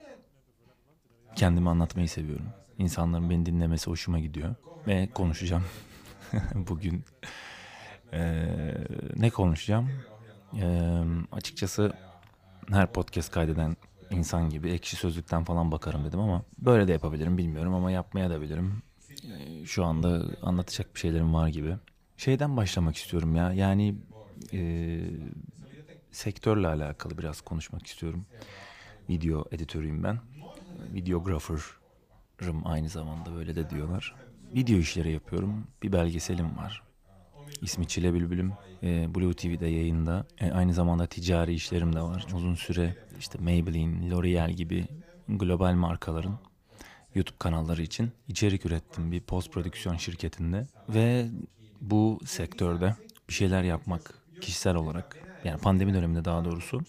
Kendimi anlatmayı seviyorum. İnsanların beni dinlemesi hoşuma gidiyor. Ve konuşacağım bugün. Ee, ne konuşacağım? Ee, açıkçası her podcast kaydeden insan gibi ekşi sözlükten falan bakarım dedim ama... Böyle de yapabilirim bilmiyorum ama yapmaya da bilirim. Ee, şu anda anlatacak bir şeylerim var gibi. Şeyden başlamak istiyorum ya yani e, sektörle alakalı biraz konuşmak istiyorum. Video editörüyüm ben. Videographer'ım aynı zamanda böyle de diyorlar. Video işleri yapıyorum. Bir belgeselim var. İsmi Çile Bülbülüm. E, Blue TV'de yayında. E, aynı zamanda ticari işlerim de var. Çok. Uzun süre işte Maybelline, L'Oreal gibi global markaların YouTube kanalları için içerik ürettim bir post prodüksiyon şirketinde ve bu sektörde bir şeyler yapmak kişisel olarak yani pandemi döneminde daha doğrusu